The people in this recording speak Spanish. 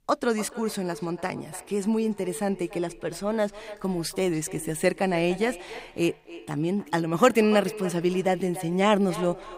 otro discurso en las montañas que es muy interesante y que las personas como ustedes que se acercan a ellas... Eh, también a lo mejor tiene una responsabilidad de enseñárnoslo